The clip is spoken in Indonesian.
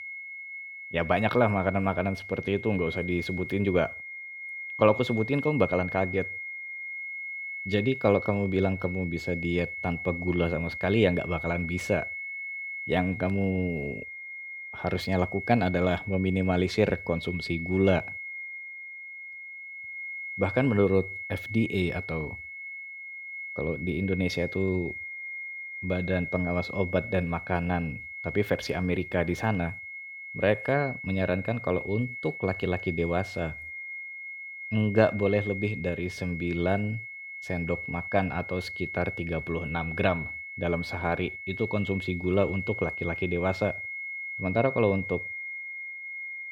ya banyaklah makanan-makanan seperti itu nggak usah disebutin juga. Kalau aku sebutin kamu bakalan kaget jadi kalau kamu bilang kamu bisa diet tanpa gula sama sekali ya nggak bakalan bisa. Yang kamu harusnya lakukan adalah meminimalisir konsumsi gula. Bahkan menurut FDA atau kalau di Indonesia itu badan pengawas obat dan makanan, tapi versi Amerika di sana, mereka menyarankan kalau untuk laki-laki dewasa, nggak boleh lebih dari 9 sendok makan atau sekitar 36 gram dalam sehari itu konsumsi gula untuk laki-laki dewasa sementara kalau untuk